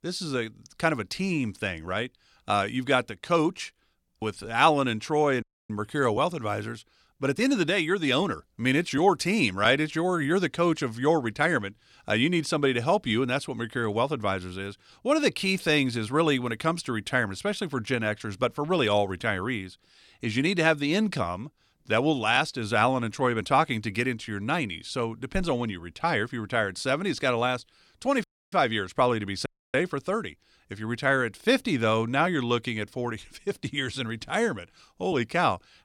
this is a kind of a team thing right uh, you've got the coach with alan and troy and mercurial wealth advisors but at the end of the day you're the owner i mean it's your team right it's your you're the coach of your retirement uh, you need somebody to help you and that's what mercurial wealth advisors is one of the key things is really when it comes to retirement especially for gen xers but for really all retirees is you need to have the income that will last as alan and troy have been talking to get into your 90s so it depends on when you retire if you retire at 70 it's got to last 25 years probably to be safe or 30 If you retire at fifty though, now you're looking at forty to fifty years in retirement. Holy cow.